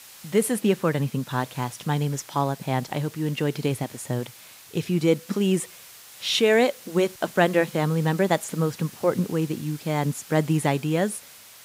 This is the Afford Anything Podcast. My name is Paula Pant. I hope you enjoyed today's episode. If you did, please share it with a friend or a family member. That's the most important way that you can spread these ideas.